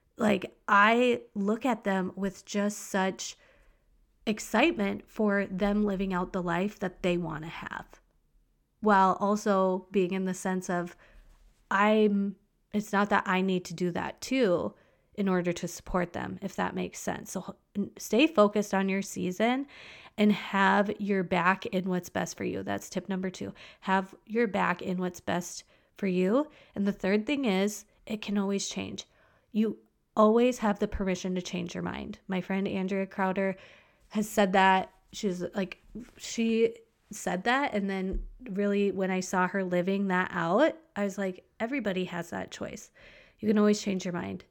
like, I look at them with just such. Excitement for them living out the life that they want to have while also being in the sense of, I'm it's not that I need to do that too, in order to support them, if that makes sense. So stay focused on your season and have your back in what's best for you. That's tip number two. Have your back in what's best for you. And the third thing is, it can always change. You always have the permission to change your mind. My friend Andrea Crowder has said that she's like she said that and then really when i saw her living that out i was like everybody has that choice you can always change your mind